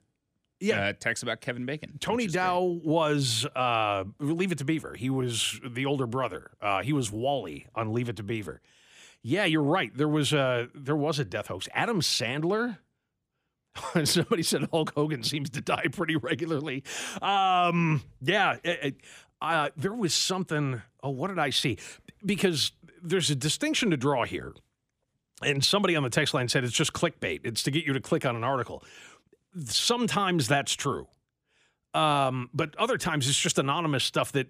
yeah uh, texts about Kevin Bacon. Tony Dow the- was uh, Leave It to Beaver. He was the older brother. Uh, he was Wally on Leave It to Beaver. Yeah, you're right. There was a, there was a death hoax. Adam Sandler. Somebody said Hulk Hogan seems to die pretty regularly. Um, yeah, it, it, uh, there was something. Oh, what did I see? Because there's a distinction to draw here. And somebody on the text line said it's just clickbait, it's to get you to click on an article. Sometimes that's true. Um, but other times it's just anonymous stuff that